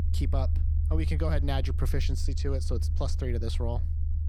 keep up. Oh, we can go ahead and add your proficiency to it, so it's plus three to this roll.